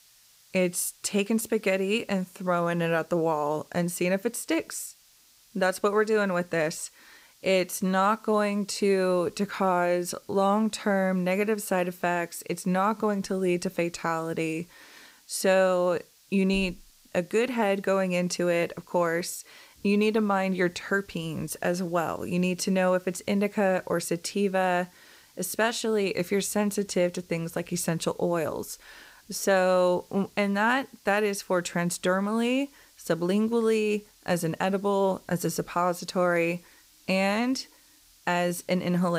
it's taking spaghetti and throwing it at the wall and seeing if it sticks. That's what we're doing with this. It's not going to to cause long-term negative side effects. It's not going to lead to fatality. So you need a good head going into it, of course you need to mind your terpenes as well. You need to know if it's indica or sativa, especially if you're sensitive to things like essential oils. So, and that that is for transdermally, sublingually, as an edible, as a suppository, and as an